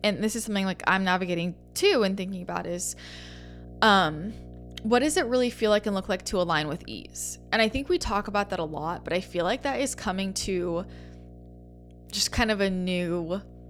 and this is something like I'm navigating too and thinking about is um what does it really feel like and look like to align with ease and i think we talk about that a lot but i feel like that is coming to just kind of a new